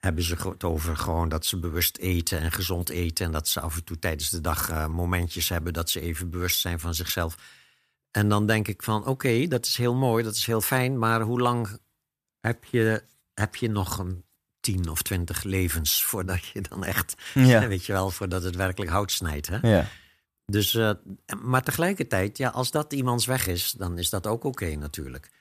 hebben ze het over gewoon dat ze bewust eten en gezond eten... en dat ze af en toe tijdens de dag momentjes hebben... dat ze even bewust zijn van zichzelf... En dan denk ik van: oké, okay, dat is heel mooi, dat is heel fijn, maar hoe lang heb je, heb je nog een tien of twintig levens voordat je dan echt, ja. weet je wel, voordat het werkelijk hout snijdt. Hè? Ja. Dus, uh, maar tegelijkertijd, ja, als dat iemands weg is, dan is dat ook oké okay, natuurlijk.